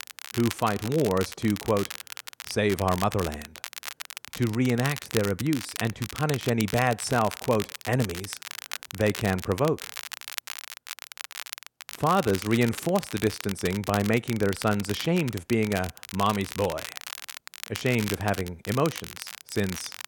who fight wars to quote, save our motherland. To reenact their abuse and to punish any bad self, quote, enemies they can provoke. Fathers reinforce the distancing by making their sons ashamed of being a mommy's boy, ashamed of having emotions, since